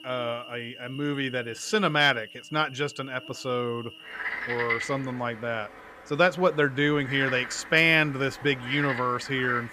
a, a movie that is cinematic it's not just an episode or something like that so that's what they're doing here they expand this big universe here and